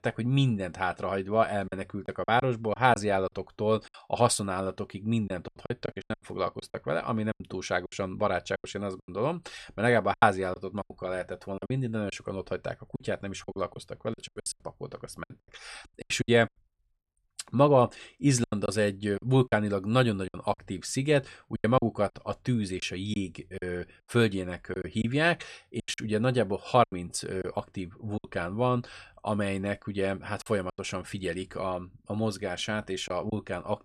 hogy mindent hátrahagyva, elmenekültek a városból, háziállatoktól, a haszonállatokig mindent ott hagytak, és nem foglalkoztak vele, ami nem túlságosan barátságosan azt gondolom, mert legalább a háziállatot magukkal lehetett volna vinni, de nagyon sokan ott hagyták a kutyát, nem is foglalkoztak vele, csak összepakoltak, azt mentek. És ugye, maga Izland az egy vulkánilag nagyon-nagyon aktív sziget, ugye magukat a tűz és a jég földjének hívják, és ugye nagyjából 30 aktív vulkán van, amelynek ugye hát folyamatosan figyelik a, a mozgását és a vulkán